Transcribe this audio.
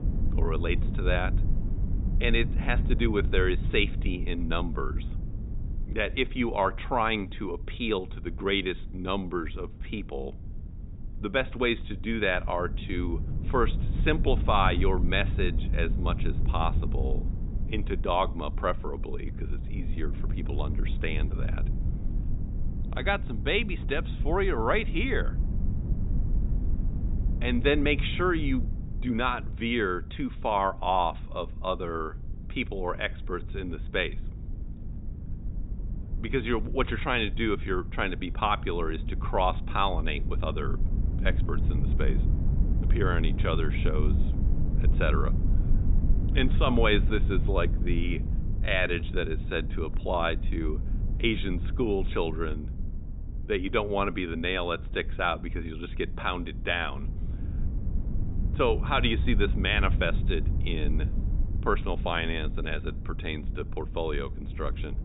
or relates to that. And it has to do with there is safety in numbers. That if you are trying to appeal to the greatest numbers of people, the best ways to do that are to first simplify your message as much as possible into dogma, preferably, because it's easier for people to understand that. I got some baby steps for you right here, and then make sure you do not veer too far off of other people or experts in the space, because you're, what you're trying to do, if you're trying to be popular, is to cross pollinate with other. Experts in the space appear on each other's shows, etc. In some ways, this is like the adage that is said to apply to Asian school children that you don't want to be the nail that sticks out because you'll just get pounded down. So, how do you see this manifested in personal finance and as it pertains to portfolio construction?